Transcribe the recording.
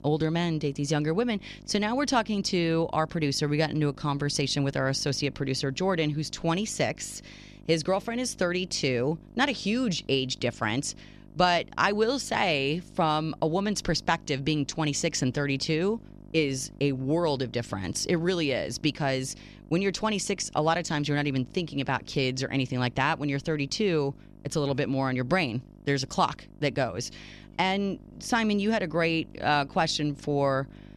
older men date these younger women? So now we're talking to our producer. We got into a conversation with our associate producer Jordan, who's 26. His girlfriend is 32, not a huge age difference, but I will say, from a woman's perspective, being 26 and 32 is a world of difference. It really is because when you're 26, a lot of times you're not even thinking about kids or anything like that. When you're 32, it's a little bit more on your brain. There's a clock that goes. And Simon, you had a great uh, question for